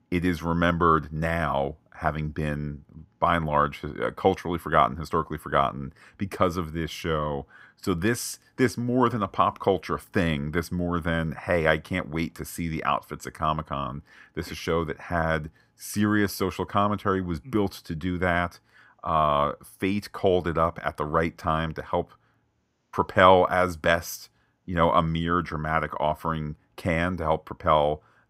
it is remembered now having been by and large uh, culturally forgotten, historically forgotten because of this show. So this this more than a pop culture thing, this more than hey, I can't wait to see the outfits at Comic-Con. This is a show that had serious social commentary was mm-hmm. built to do that. Uh, fate called it up at the right time to help propel as best, you know, a mere dramatic offering can to help propel